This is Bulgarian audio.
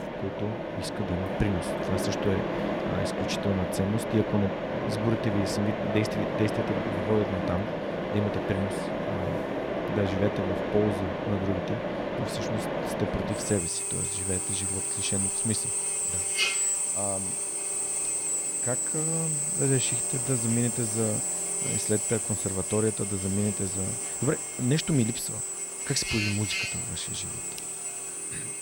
който иска да има принос. Това също е а, изключителна ценност. И ако не изборите ви, действията ви, ви не водят на там, да имате принос, а, да живеете в полза на другите, то всъщност сте против себе си. Тоест живеете живот лишен от смисъл. Да. А, как решихте да заминете за... След консерваторията да заминете за... Добре, нещо ми липсва. Как се появи музиката в вашия живот?